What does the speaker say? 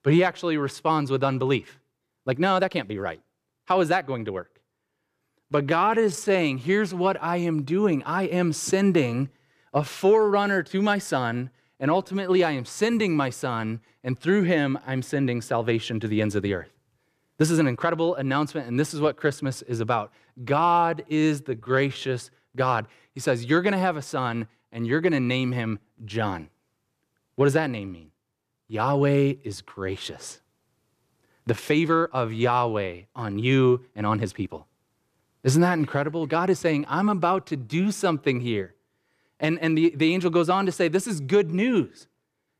But he actually responds with unbelief like, No, that can't be right. How is that going to work? But God is saying, Here's what I am doing. I am sending a forerunner to my son, and ultimately I am sending my son, and through him I'm sending salvation to the ends of the earth. This is an incredible announcement, and this is what Christmas is about. God is the gracious God. He says, You're going to have a son, and you're going to name him John. What does that name mean? Yahweh is gracious. The favor of Yahweh on you and on his people. Isn't that incredible? God is saying, I'm about to do something here. And and the, the angel goes on to say, This is good news.